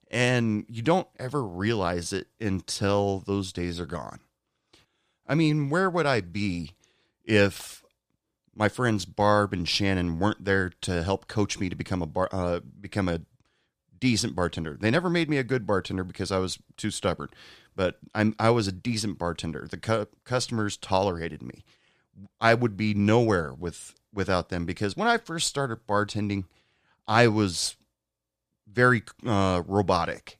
and you don't ever realize it until those days are gone. I mean, where would I be if. My friends Barb and Shannon weren't there to help coach me to become a bar, uh, become a decent bartender. They never made me a good bartender because I was too stubborn, but I'm, I was a decent bartender. The cu- customers tolerated me. I would be nowhere with without them because when I first started bartending, I was very uh, robotic,